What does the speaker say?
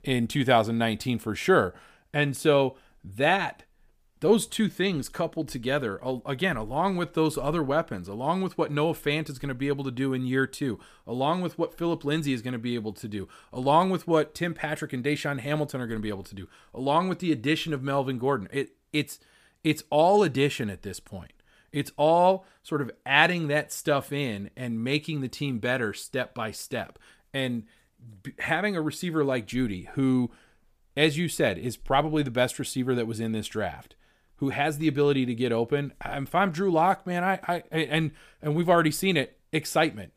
in 2019 for sure, and so that. Those two things coupled together, again, along with those other weapons, along with what Noah Fant is going to be able to do in year two, along with what Philip Lindsay is going to be able to do, along with what Tim Patrick and Deshaun Hamilton are going to be able to do, along with the addition of Melvin Gordon, it, it's it's all addition at this point. It's all sort of adding that stuff in and making the team better step by step, and having a receiver like Judy, who, as you said, is probably the best receiver that was in this draft. Who has the ability to get open? If I'm Drew Lock, man, I, I, and and we've already seen it. Excitement.